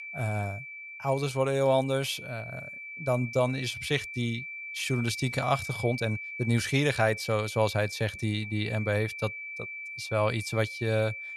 Uh, Ouders worden heel anders uh, dan, dan is op zich die journalistieke achtergrond en de nieuwsgierigheid, zo, zoals hij het zegt, die die MB heeft. Dat, dat is wel iets wat je